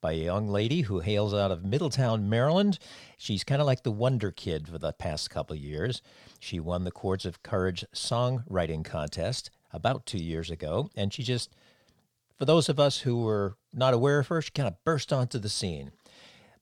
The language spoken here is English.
by a young lady who hails out of Middletown, Maryland. She's kind of like the Wonder Kid for the past couple of years. She won the Chords of Courage Songwriting Contest about two years ago, and she just for those of us who were not aware of her, she kind of burst onto the scene.